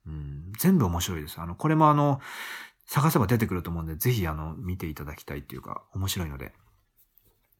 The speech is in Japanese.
。全部面白いです。あの、これもあの、探せば出てくると思うんで、ぜひあの、見ていただきたいっていうか、面白いので。